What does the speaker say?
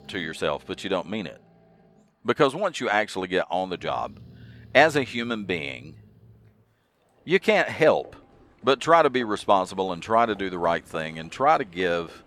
to yourself, but you don't mean it. Because once you actually get on the job as a human being, you can't help but try to be responsible and try to do the right thing and try to give.